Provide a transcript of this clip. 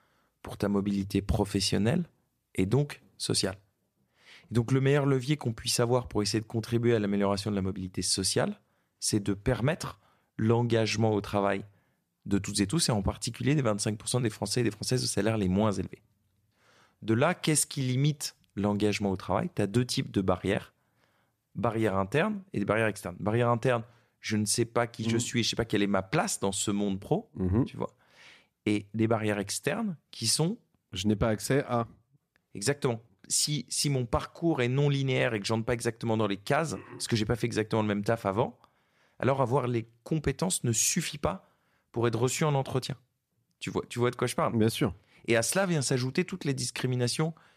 pour ta mobilité professionnelle et donc sociale. Et donc le meilleur levier qu'on puisse avoir pour essayer de contribuer à l'amélioration de la mobilité sociale c'est de permettre l'engagement au travail de toutes et tous, et en particulier des 25% des Français et des Françaises aux de salaires les moins élevés. De là, qu'est-ce qui limite l'engagement au travail Tu as deux types de barrières. Barrières internes et des barrières externes. Barrières internes, je ne sais pas qui mmh. je suis et je ne sais pas quelle est ma place dans ce monde pro, mmh. tu vois. Et des barrières externes qui sont... Je n'ai pas accès à... Exactement. Si, si mon parcours est non linéaire et que je pas exactement dans les cases, parce que j'ai pas fait exactement le même taf avant, alors avoir les compétences ne suffit pas pour Être reçu en entretien. Tu vois, tu vois de quoi je parle Bien sûr. Et à cela vient s'ajouter toutes les discriminations